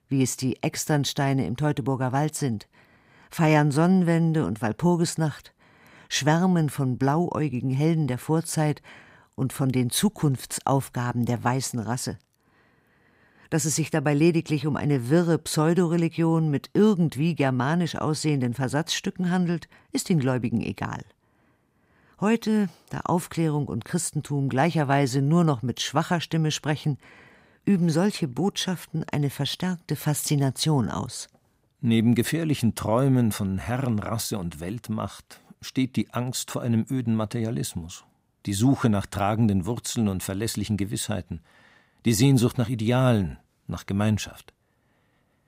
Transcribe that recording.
wie es die Externsteine im Teutoburger Wald sind feiern Sonnenwende und Walpurgisnacht Schwärmen von blauäugigen Helden der Vorzeit und von den Zukunftsaufgaben der weißen Rasse. Dass es sich dabei lediglich um eine wirre Pseudoreligion mit irgendwie germanisch aussehenden Versatzstücken handelt, ist den Gläubigen egal. Heute, da Aufklärung und Christentum gleicherweise nur noch mit schwacher Stimme sprechen, üben solche Botschaften eine verstärkte Faszination aus. Neben gefährlichen Träumen von Herrenrasse und Weltmacht steht die Angst vor einem öden Materialismus, die Suche nach tragenden Wurzeln und verlässlichen Gewissheiten, die Sehnsucht nach Idealen, nach Gemeinschaft.